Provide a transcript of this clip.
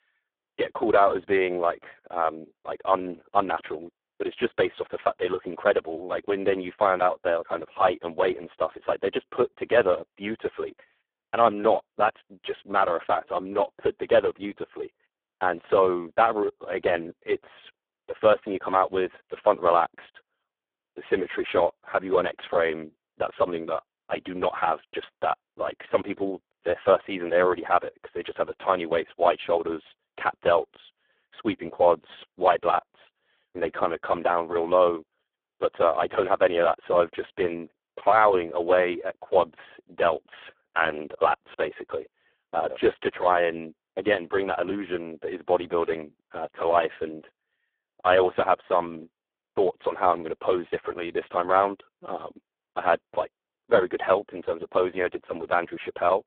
get called out as being like um like un unnatural but it's just based off the fact they look incredible like when then you find out their kind of height and weight and stuff it's like they're just put together beautifully and i'm not that's just matter of fact i'm not put together beautifully and so that again it's the first thing you come out with the front relaxed the symmetry shot have you on x frame that's something that i do not have just that like some people their first season, they already have it because they just have a tiny waist, wide shoulders, cap delts, sweeping quads, wide lats, and they kind of come down real low. But uh, I don't have any of that, so I've just been plowing away at quads, delts, and lats, basically, uh, yeah. just to try and again bring that illusion that is bodybuilding uh, to life. And I also have some thoughts on how I'm going to pose differently this time around um, I had like very good help in terms of posing. You know, I did some with Andrew Chappell.